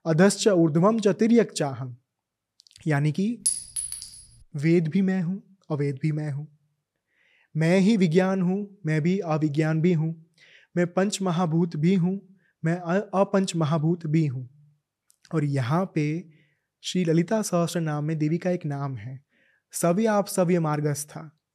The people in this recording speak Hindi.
अधश्चर्धव चर्चाह यानी कि वेद भी मैं हूँ अवेद भी मैं हूँ मैं ही विज्ञान हूँ मैं भी अविज्ञान भी हूँ मैं महाभूत भी हूँ मैं महाभूत भी हूँ और यहाँ पे श्री ललिता सहस्र नाम में देवी का एक नाम है सभी आप सभी मार्गस्था